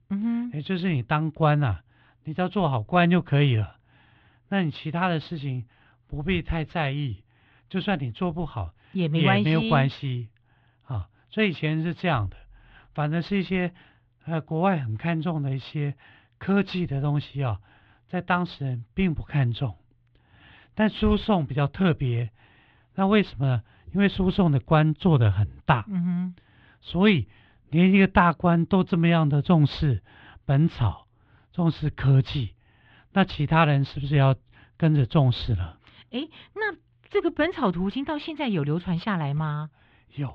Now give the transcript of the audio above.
，也、欸、就是你当官啊，你只要做好官就可以了。那你其他的事情不必太在意，就算你做不好也沒,也没有关系啊。所以以前是这样的，反正是一些呃国外很看重的一些科技的东西啊，在当时人并不看重。但苏送比较特别，那为什么呢？因为苏送的官做的很大、嗯哼，所以连一个大官都这么样的重视《本草》，重视科技，那其他人是不是要跟着重视了？诶、欸，那这个《本草图经》到现在有流传下来吗？